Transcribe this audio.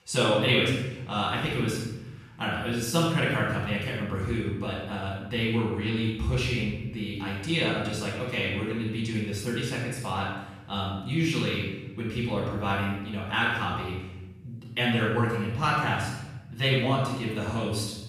so anyways uh, i think it was i don't know it was some credit card company i can't remember who but uh, they were really pushing the idea of just like okay we're going to be doing this 30 second spot um, usually when people are providing you know ad copy and they're working in podcasts they want to give the host